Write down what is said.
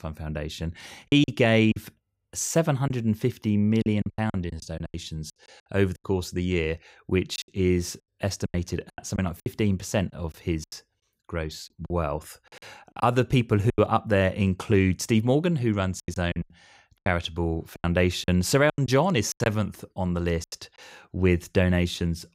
Foundation. He gave £750 million in his donations over the course of the year, which is estimated at something like 15% of his. Gross wealth. Other people who are up there include Steve Morgan, who runs his own charitable foundation. Sir Elton John is seventh on the list with donations